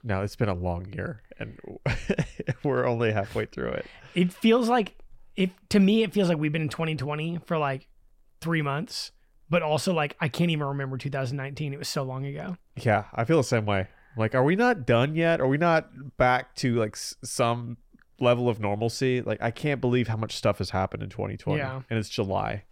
No, it's been a long year and we're only halfway through it. It feels like, if to me, it feels like we've been in 2020 for like, Three months, but also like I can't even remember 2019. It was so long ago. Yeah, I feel the same way. Like, are we not done yet? Are we not back to like s- some level of normalcy? Like, I can't believe how much stuff has happened in 2020, yeah. and it's July.